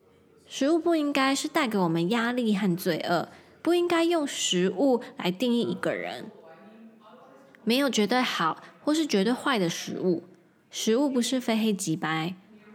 。食物不应该是带给我们压力和罪恶，不应该用食物来定义一个人。没有绝对好。或是绝对坏的食物，食物不是非黑即白